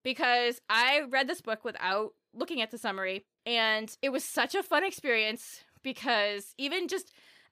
because I read this book without looking at the summary and it was such a fun experience because even just